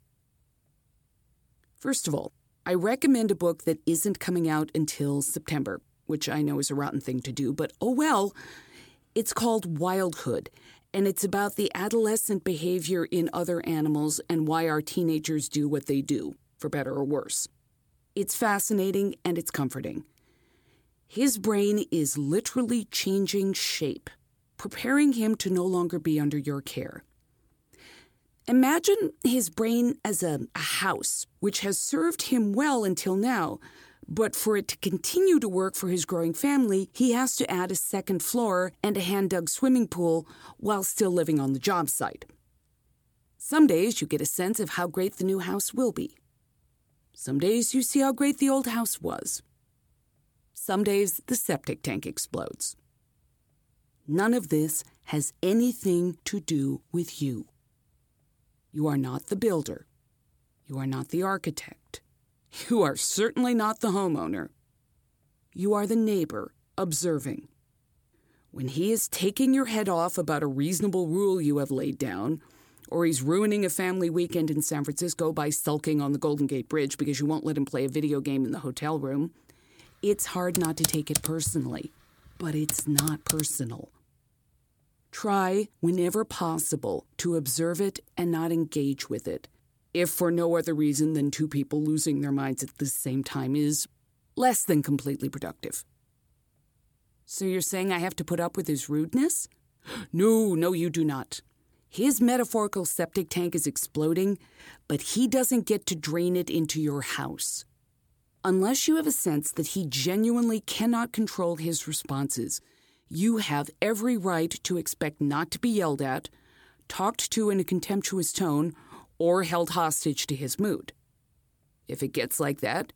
First of all, I recommend a book that isn't coming out until September, which I know is a rotten thing to do, but oh well, it's called Wildhood. And it's about the adolescent behavior in other animals and why our teenagers do what they do, for better or worse. It's fascinating and it's comforting. His brain is literally changing shape, preparing him to no longer be under your care. Imagine his brain as a, a house, which has served him well until now. But for it to continue to work for his growing family, he has to add a second floor and a hand dug swimming pool while still living on the job site. Some days you get a sense of how great the new house will be. Some days you see how great the old house was. Some days the septic tank explodes. None of this has anything to do with you. You are not the builder, you are not the architect. You are certainly not the homeowner. You are the neighbor observing. When he is taking your head off about a reasonable rule you have laid down, or he's ruining a family weekend in San Francisco by sulking on the Golden Gate Bridge because you won't let him play a video game in the hotel room, it's hard not to take it personally. But it's not personal. Try, whenever possible, to observe it and not engage with it. If for no other reason than two people losing their minds at the same time is less than completely productive. So you're saying I have to put up with his rudeness? no, no, you do not. His metaphorical septic tank is exploding, but he doesn't get to drain it into your house. Unless you have a sense that he genuinely cannot control his responses, you have every right to expect not to be yelled at, talked to in a contemptuous tone, or held hostage to his mood. If it gets like that,